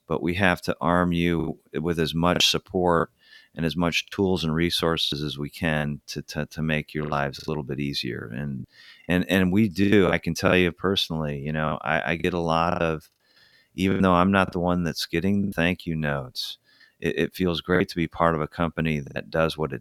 but we have to arm you with as much support and as much tools and resources as we can to, to, to make your lives a little bit easier. And, and, and we do, I can tell you personally, you know, I, I get a lot of, even though I'm not the one that's getting the thank you notes, it, it feels great to be part of a company that does what